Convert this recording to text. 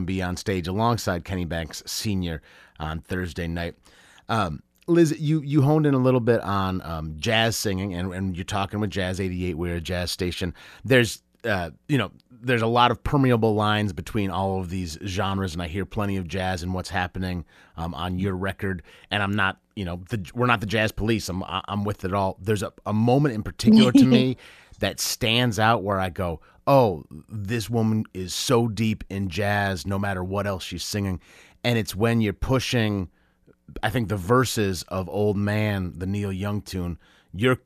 to be on stage alongside Kenny Banks Senior on Thursday night. Um, Liz, you you honed in a little bit on um, jazz singing, and, and you're talking with Jazz 88, we're a jazz station. There's uh, you know. There's a lot of permeable lines between all of these genres, and I hear plenty of jazz and what's happening um, on your record. And I'm not, you know, the, we're not the jazz police. I'm, I'm with it all. There's a, a moment in particular to me that stands out where I go, "Oh, this woman is so deep in jazz, no matter what else she's singing." And it's when you're pushing, I think, the verses of "Old Man," the Neil Young tune. You're